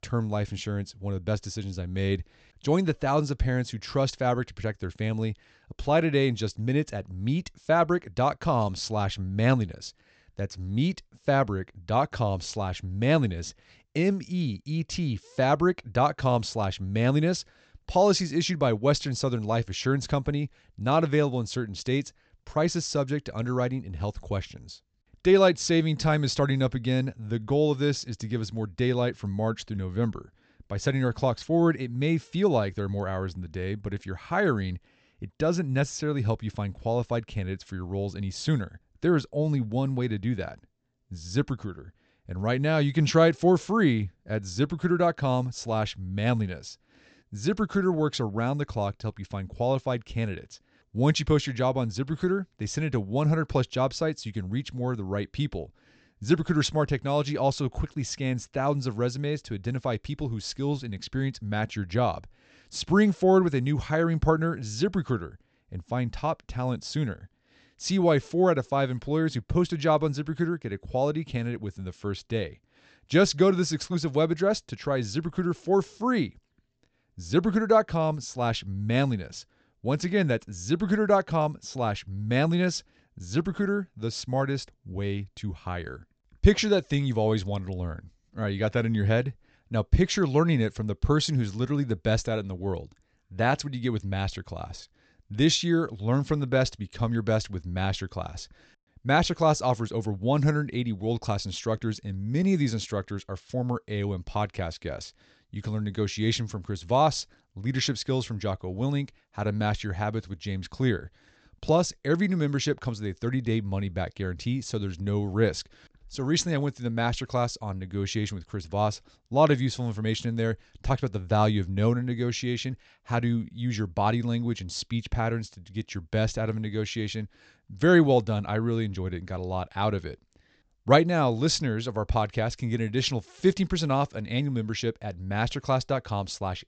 term life insurance, one of the best decisions I made. Join the thousands of parents who trust Fabric to protect their family. Apply today in just minutes at meatfabric.com/manliness. That's meatfabric.com/manliness. M E E T fabric.com/manliness. Policies issued by Western Southern Life Assurance Company. Not available in certain states. Prices subject to underwriting and health questions daylight saving time is starting up again the goal of this is to give us more daylight from march through november by setting our clocks forward it may feel like there are more hours in the day but if you're hiring it doesn't necessarily help you find qualified candidates for your roles any sooner there is only one way to do that ziprecruiter and right now you can try it for free at ziprecruiter.com slash manliness ziprecruiter works around the clock to help you find qualified candidates once you post your job on ZipRecruiter, they send it to 100-plus job sites so you can reach more of the right people. ZipRecruiter's smart technology also quickly scans thousands of resumes to identify people whose skills and experience match your job. Spring forward with a new hiring partner, ZipRecruiter, and find top talent sooner. See why four out of five employers who post a job on ZipRecruiter get a quality candidate within the first day. Just go to this exclusive web address to try ZipRecruiter for free. ZipRecruiter.com manliness. Once again, that's ZipRecruiter.com slash manliness. ZipRecruiter, the smartest way to hire. Picture that thing you've always wanted to learn. All right, you got that in your head? Now picture learning it from the person who's literally the best at it in the world. That's what you get with Masterclass. This year, learn from the best to become your best with Masterclass. Masterclass offers over 180 world-class instructors, and many of these instructors are former AOM podcast guests. You can learn negotiation from Chris Voss, leadership skills from Jocko Willink, how to master your habits with James Clear. Plus, every new membership comes with a 30 day money back guarantee, so there's no risk. So, recently, I went through the masterclass on negotiation with Chris Voss. A lot of useful information in there. Talked about the value of knowing a negotiation, how to use your body language and speech patterns to get your best out of a negotiation. Very well done. I really enjoyed it and got a lot out of it right now listeners of our podcast can get an additional 15% off an annual membership at masterclass.com slash